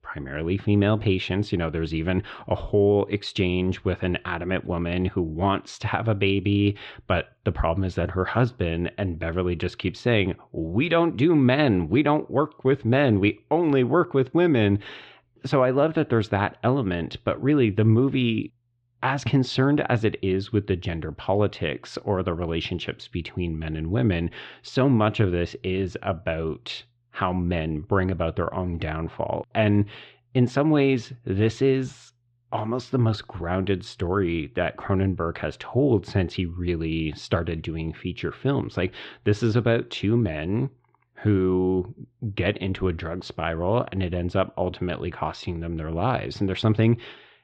primarily female patients. You know, there's even a whole exchange with an adamant woman who wants to have a baby, but the problem is that her husband and Beverly just keep saying, We don't do men. We don't work with men. We only work with women. So I love that there's that element, but really the movie. As concerned as it is with the gender politics or the relationships between men and women, so much of this is about how men bring about their own downfall. And in some ways, this is almost the most grounded story that Cronenberg has told since he really started doing feature films. Like, this is about two men who get into a drug spiral and it ends up ultimately costing them their lives. And there's something